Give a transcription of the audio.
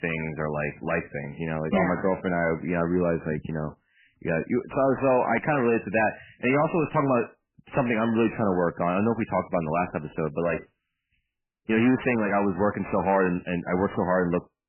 or like life things, you know, like, yeah. oh, my girlfriend, I, you know, I realized like, you know, yeah. So, so I kind of related to that. And he also was talking about something I'm really trying to work on. I don't know if we talked about in the last episode, but like, you know, he was saying, like, I was working so hard and, and I work so hard and look,